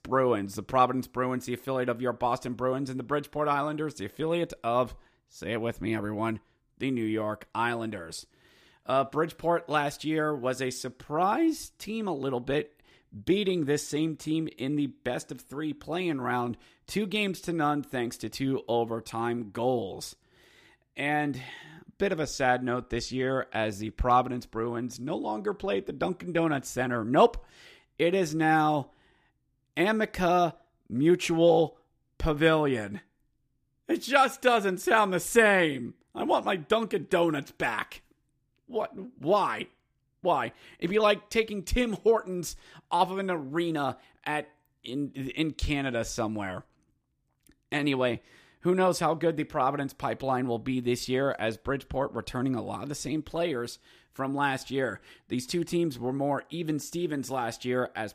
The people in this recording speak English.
bruins, the providence bruins, the affiliate of your boston bruins and the bridgeport islanders, the affiliate of Say it with me, everyone. The New York Islanders. Uh, Bridgeport last year was a surprise team a little bit, beating this same team in the best of three playing round, two games to none, thanks to two overtime goals. And a bit of a sad note this year as the Providence Bruins no longer play at the Dunkin' Donuts Center. Nope. It is now Amica Mutual Pavilion it just doesn't sound the same. I want my Dunkin' Donuts back. What? Why? Why? If you like taking Tim Hortons off of an arena at in in Canada somewhere. Anyway, who knows how good the Providence Pipeline will be this year as Bridgeport returning a lot of the same players from last year. These two teams were more even Stevens last year as